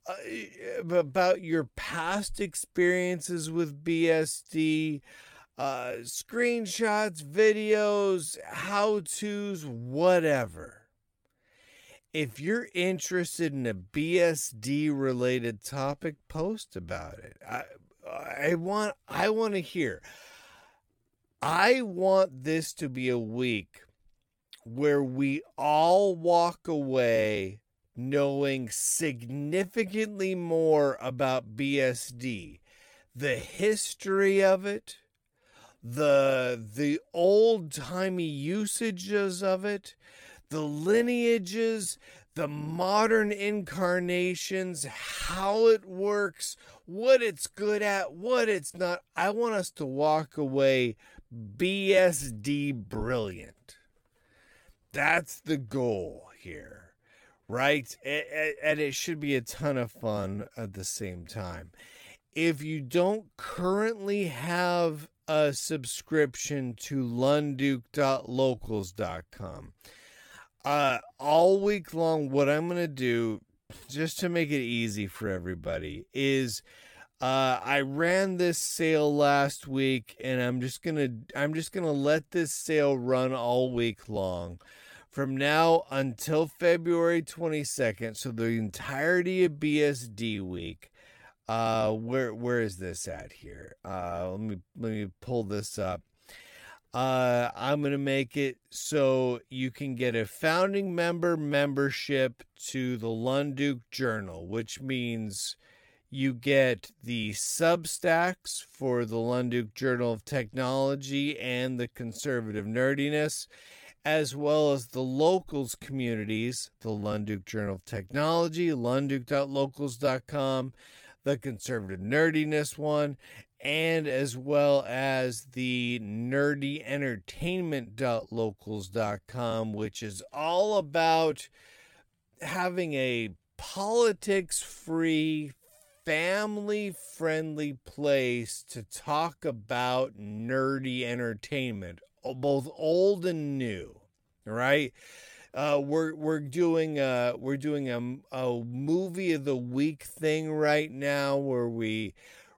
Uh, about your past experiences with BSD, uh, screenshots, videos, how-to's, whatever. If you're interested in a BSD-related topic, post about it. I, I want. I want to hear. I want this to be a week where we all walk away knowing significantly more about BSD, the history of it. The, the old timey usages of it, the lineages, the modern incarnations, how it works, what it's good at, what it's not. I want us to walk away BSD brilliant. That's the goal here, right? And it should be a ton of fun at the same time. If you don't currently have a subscription to lunduke.locals.com, uh, all week long, what I'm going to do, just to make it easy for everybody, is uh, I ran this sale last week, and I'm just going to I'm just going to let this sale run all week long, from now until February 22nd, so the entirety of BSD week. Uh, where Where is this at here? Uh, let me Let me pull this up. Uh, I'm going to make it so you can get a founding member membership to the Lunduke Journal, which means you get the substacks for the lunduke journal of technology and the conservative nerdiness as well as the locals communities the lunduke journal of technology lunduke.locals.com the conservative nerdiness one and as well as the nerdy entertainment.locals.com which is all about having a politics free family friendly place to talk about nerdy entertainment both old and new Right, uh, we're we're doing a we're doing a, a movie of the week thing right now where we